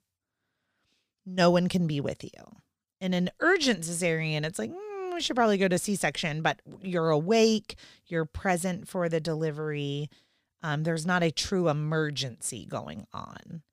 No one can be with you. In an urgent cesarean, it's like mm, we should probably go to C-section, but you're awake, you're present for the delivery. Um, there's not a true emergency going on.